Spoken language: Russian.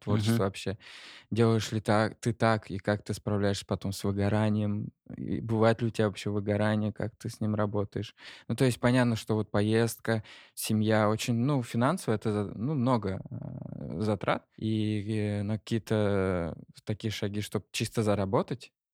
творчество mm-hmm. вообще делаешь ли так ты так и как ты справляешься потом с выгоранием и бывает ли у тебя вообще выгорание, как ты с ним работаешь? Ну, то есть понятно, что вот поездка, семья очень, ну, финансово это ну, много затрат. И, и на какие-то такие шаги, чтобы чисто